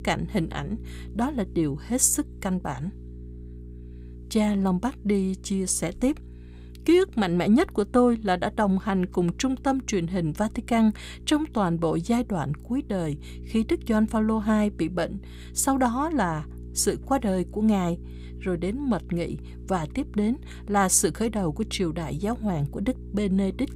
cạnh hình ảnh. Đó là điều hết sức căn bản. Cha Long chia sẻ tiếp. Ký ức mạnh mẽ nhất của tôi là đã đồng hành cùng trung tâm truyền hình Vatican trong toàn bộ giai đoạn cuối đời khi Đức John Paul II bị bệnh. Sau đó là sự qua đời của Ngài, rồi đến mật nghị và tiếp đến là sự khởi đầu của triều đại Giáo hoàng của Đức